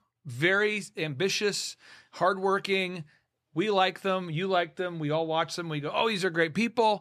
very ambitious, hardworking. We like them. You like them. We all watch them. We go, oh, these are great people.